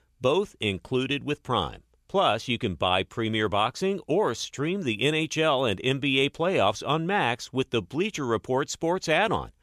both included with Prime. Plus you can buy Premier Boxing or stream the NHL and NBA playoffs on Max with the Bleacher Report Sports add-on